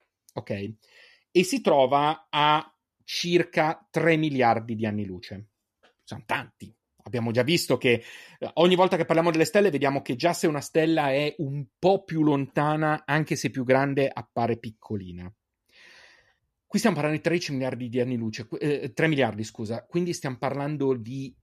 ok e si trova a circa 3 miliardi di anni luce sono tanti Abbiamo già visto che ogni volta che parliamo delle stelle vediamo che già se una stella è un po' più lontana, anche se più grande, appare piccolina. Qui stiamo parlando di 13 miliardi di anni luce, eh, 3 miliardi, scusa. Quindi stiamo parlando di